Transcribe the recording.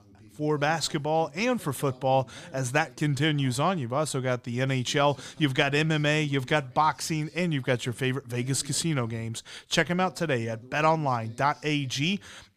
for basketball and for football as that continues on you've also got the NHL you've got MMA you've got boxing and you've got your favorite Vegas casino games check them out today at betonline.ag